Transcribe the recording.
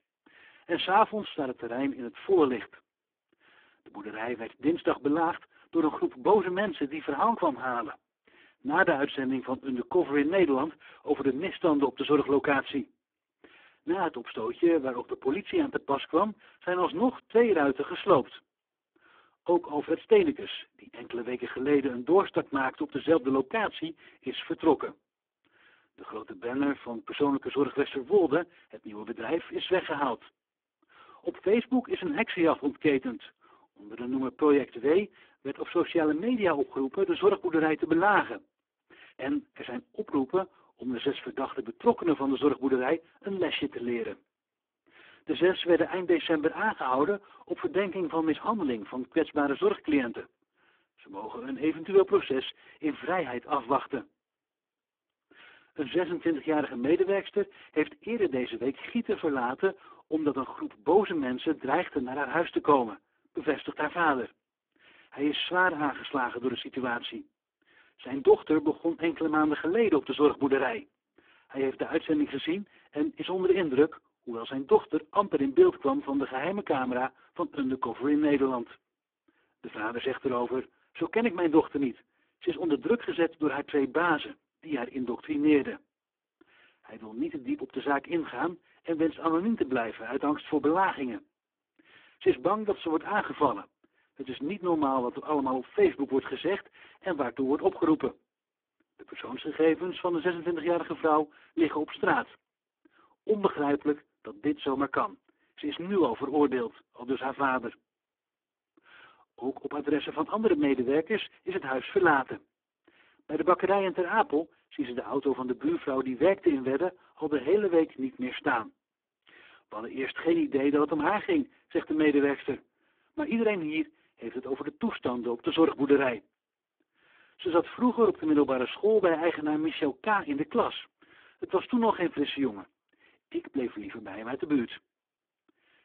En s'avonds staat het terrein in het volle licht. De boerderij werd dinsdag belaagd door een groep boze mensen die verhaal kwam halen. Na de uitzending van Undercover in Nederland over de misstanden op de zorglocatie. Na het opstootje waar ook de politie aan te pas kwam, zijn alsnog twee ruiten gesloopt. Ook Alfred Senekes, die enkele weken geleden een doorstart maakte op dezelfde locatie, is vertrokken. De grote banner van persoonlijke zorg Westerwolde, het nieuwe bedrijf, is weggehaald. Op Facebook is een heksenjacht ontketend. Onder de noemer Project W werd op sociale media opgeroepen de zorgboerderij te belagen. En er zijn oproepen om de zes verdachte betrokkenen van de zorgboerderij een lesje te leren. De zes werden eind december aangehouden op verdenking van mishandeling van kwetsbare zorgkliënten. Ze mogen een eventueel proces in vrijheid afwachten. Een 26-jarige medewerkster heeft eerder deze week Gieten verlaten omdat een groep boze mensen dreigde naar haar huis te komen, bevestigt haar vader. Hij is zwaar aangeslagen door de situatie. Zijn dochter begon enkele maanden geleden op de zorgboerderij. Hij heeft de uitzending gezien en is onder de indruk, hoewel zijn dochter amper in beeld kwam van de geheime camera van Undercover in Nederland. De vader zegt erover: Zo ken ik mijn dochter niet. Ze is onder druk gezet door haar twee bazen, die haar indoctrineerden. Hij wil niet te diep op de zaak ingaan en wenst anoniem te blijven uit angst voor belagingen. Ze is bang dat ze wordt aangevallen. Het is niet normaal wat er allemaal op Facebook wordt gezegd en waartoe wordt opgeroepen. De persoonsgegevens van de 26-jarige vrouw liggen op straat. Onbegrijpelijk dat dit zomaar kan. Ze is nu al veroordeeld, al dus haar vader. Ook op adressen van andere medewerkers is het huis verlaten. Bij de bakkerijen ter Apel zien ze de auto van de buurvrouw die werkte in Wedde al de hele week niet meer staan. We hadden eerst geen idee dat het om haar ging, zegt de medewerkster. Maar iedereen hier heeft het over de toestanden op de zorgboerderij. Ze zat vroeger op de middelbare school bij eigenaar Michel K in de klas. Het was toen nog geen frisse jongen. Ik bleef liever bij hem uit de buurt.